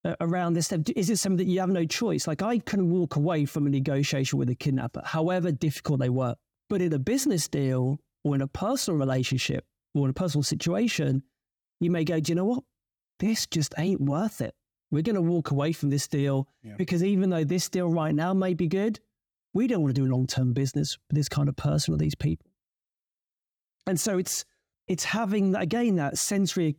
uh, around this stuff? Is it something that you have no choice? Like I can walk away from a negotiation with a kidnapper, however difficult they were. But in a business deal or in a personal relationship or in a personal situation, you may go, do you know what? This just ain't worth it. We're going to walk away from this deal because even though this deal right now may be good, we don't want to do a long term business with this kind of person or these people. And so it's it's having again that sensory